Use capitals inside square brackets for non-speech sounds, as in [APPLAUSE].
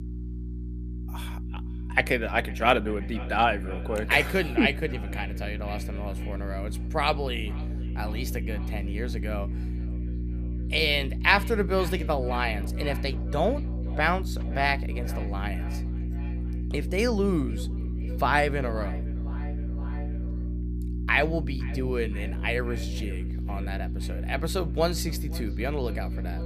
I could I could try to do a deep dive real quick. I couldn't [LAUGHS] I couldn't even kind of tell you the last time they lost four in a row. It's probably at least a good ten years ago. And after the Bills, they get the Lions, and if they don't bounce back against the Lions, if they lose five in a row. I will be doing an iris jig on that episode. Episode 162. Be on the lookout for that.